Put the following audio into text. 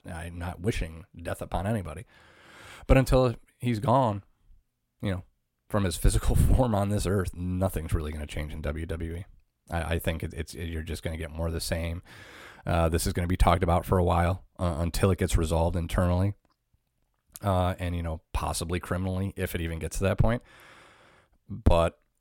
I'm not wishing death upon anybody, but until he's gone, you know. From his physical form on this earth... Nothing's really going to change in WWE... I, I think it, it's it, you're just going to get more of the same... Uh, this is going to be talked about for a while... Uh, until it gets resolved internally... Uh, and you know... Possibly criminally... If it even gets to that point... But